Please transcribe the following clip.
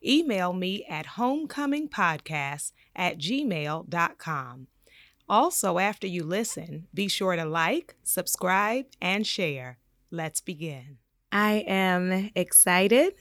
email me at homecomingpodcast at gmail.com. Also, after you listen, be sure to like, subscribe, and share. Let's begin. I am excited